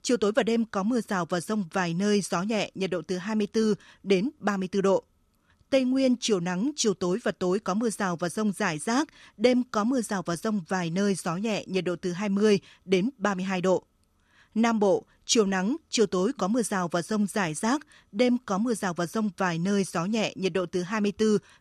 chiều tối và đêm có mưa rào và rông vài nơi, gió nhẹ, nhiệt độ từ 24 đến 34 độ. Tây Nguyên, chiều nắng, chiều tối và tối có mưa rào và rông rải rác, đêm có mưa rào và rông vài nơi, gió nhẹ, nhiệt độ từ 20 đến 32 độ. Nam Bộ, chiều nắng, chiều tối có mưa rào và rông rải rác, đêm có mưa rào và rông vài nơi, gió nhẹ, nhiệt độ từ 24